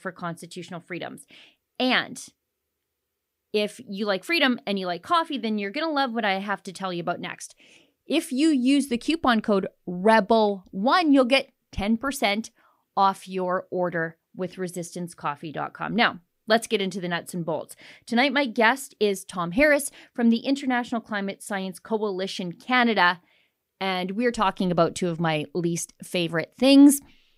for Constitutional Freedoms. And if you like freedom and you like coffee, then you're going to love what I have to tell you about next. If you use the coupon code REBEL1, you'll get 10% off your order. With resistancecoffee.com. Now, let's get into the nuts and bolts. Tonight, my guest is Tom Harris from the International Climate Science Coalition Canada. And we're talking about two of my least favorite things,